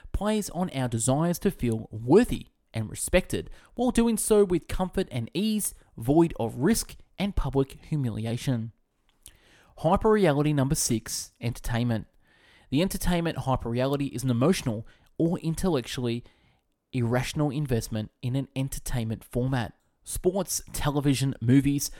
plays on our desires to feel worthy and respected while doing so with comfort and ease, void of risk and public humiliation. Hyper reality number six entertainment. The entertainment hyper reality is an emotional or intellectually irrational investment in an entertainment format. Sports, television, movies,